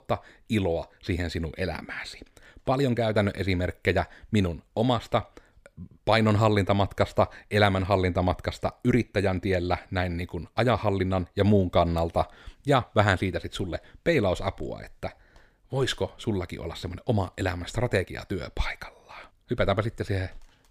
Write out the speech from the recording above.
iloa siihen sinun elämääsi paljon käytännön esimerkkejä minun omasta painonhallintamatkasta, elämänhallintamatkasta, yrittäjän tiellä, näin niin kuin ajahallinnan ja muun kannalta, ja vähän siitä sitten sulle peilausapua, että voisiko sullakin olla semmoinen oma elämästrategia strategia työpaikalla. Hypätäänpä sitten siihen